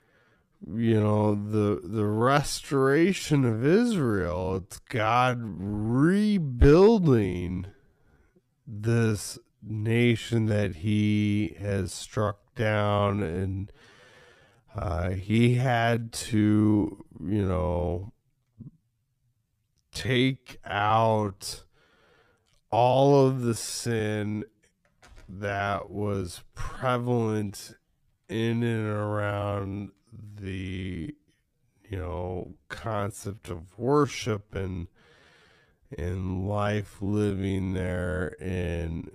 you know, the the restoration of Israel. It's God rebuilding this nation that He has struck down, and uh, He had to, you know. Take out all of the sin that was prevalent in and around the you know concept of worship and and life living there in